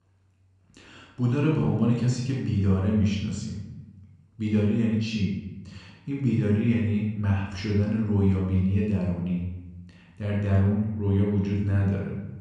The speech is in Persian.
بوداره به عنوان کسی که بیداره میشناسیم بیداری یعنی چی این بیداری یعنی محو شدن رویابینی درونی در درون رویا وجود نداره